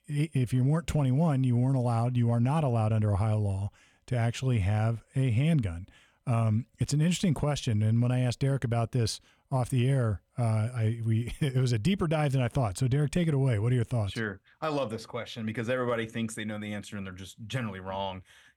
if you weren't 21, you weren't allowed. You are not allowed under Ohio law to actually have a handgun. Um, it's an interesting question, and when I asked Derek about this off the air, uh, I we it was a deeper dive than I thought. So, Derek, take it away. What are your thoughts? Sure, I love this question because everybody thinks they know the answer and they're just generally wrong.